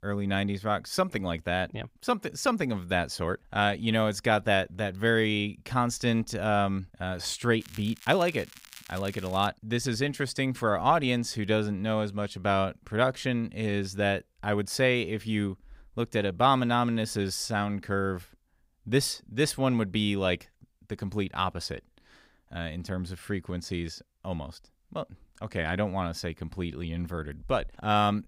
early 90s rock something like that yeah something something of that sort uh you know it's got that that very constant um, uh, straight beat I like it. I like it a lot. This is interesting for our audience who doesn't know as much about production. Is that I would say if you looked at Obama Nominus's sound curve, this this one would be like the complete opposite uh, in terms of frequencies, almost. Well, okay, I don't want to say completely inverted, but um,